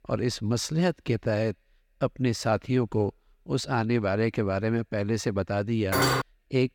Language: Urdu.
اور اس مسلحت کے تحت اپنے ساتھیوں کو اس آنے والے کے بارے میں پہلے سے بتا دیا